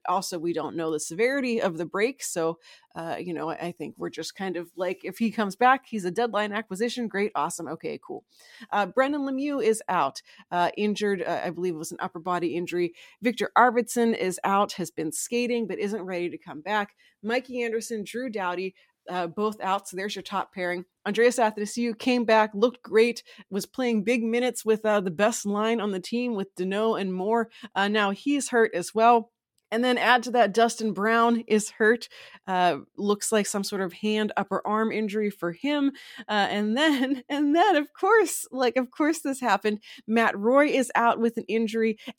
also, we don't know the severity of the break. So uh, you know, I think we're just kind of like if he comes back, he's a deadline acquisition. Great, awesome. Okay, cool. Uh Brendan Lemieux is out, uh, injured, uh, I believe it was an upper body injury. Victor Arvidsson is out, has been skating, but isn't ready to come back. Mikey Anderson, Drew Dowdy. Uh, both out. So there's your top pairing. Andreas Athanasiou came back, looked great, was playing big minutes with uh, the best line on the team with Deneau and Moore. Uh, now he's hurt as well. And then add to that, Dustin Brown is hurt. Uh, looks like some sort of hand, upper arm injury for him. Uh, and then, and then, of course, like, of course this happened. Matt Roy is out with an injury.